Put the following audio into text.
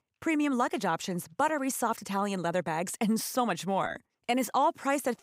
premium luggage options, buttery soft Italian leather bags, and so much more. And is all priced at